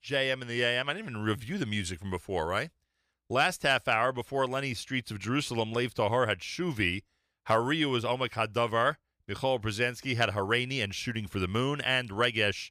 JM and the AM. I didn't even review the music from before, right? Last half hour before Lenny's Streets of Jerusalem, Lave Tahar had Shuvi. Hariu was Omek Hadavar. Michal Brzezinski had Harini and Shooting for the Moon, and Regesh